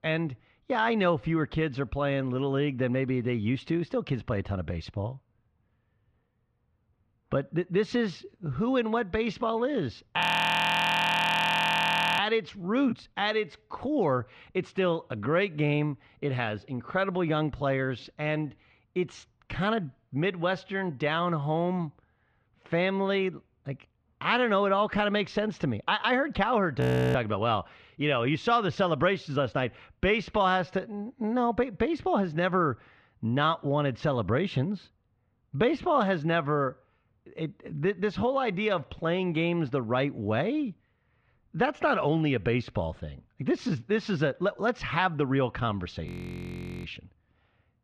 And yeah, I know fewer kids are playing little league than maybe they used to. Still, kids play a ton of baseball. But th- this is who and what baseball is at its roots, at its core. It's still a great game. It has incredible young players, and it's kind of midwestern, down home, family. Like I don't know, it all kind of makes sense to me. I-, I heard Cowherd talk about. Well, you know, you saw the celebrations last night. Baseball has to. No, ba- baseball has never not wanted celebrations. Baseball has never. It, this whole idea of playing games the right way, that's not only a baseball thing. this is this is a let, let's have the real conversation.